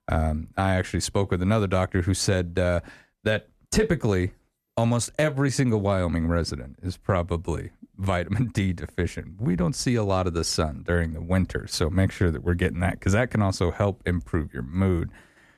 I actually spoke with another doctor who said uh, that typically almost every single Wyoming resident is probably vitamin D deficient. We don't see a lot of the sun during the winter, so make sure that we're getting that because that can also help improve your mood.